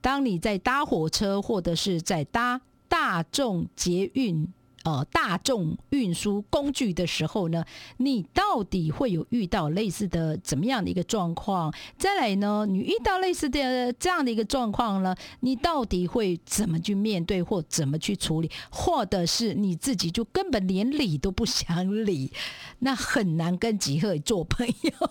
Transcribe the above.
当你在搭火车或者是在搭大众捷运。呃，大众运输工具的时候呢，你到底会有遇到类似的怎么样的一个状况？再来呢，你遇到类似的这样的一个状况呢，你到底会怎么去面对或怎么去处理，或者是你自己就根本连理都不想理，那很难跟极客做朋